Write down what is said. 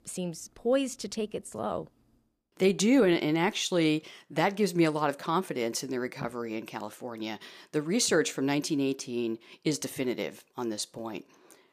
seems poised to take it slow. They do. And, and actually, that gives me a lot of confidence in the recovery in California. The research from 1918 is definitive on this point.